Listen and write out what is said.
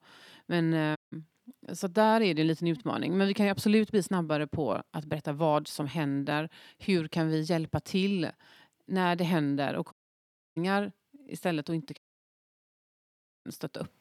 Men, så där är det en liten utmaning. Men vi kan absolut bli snabbare på att berätta vad som händer. Hur kan vi hjälpa till när det händer och komma lösningar. Istället och inte kanske stötta upp.